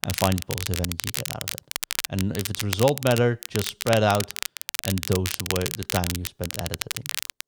and find the positive energy you get out of that and if it's result better just spread out and dose the way the time you spent at it i think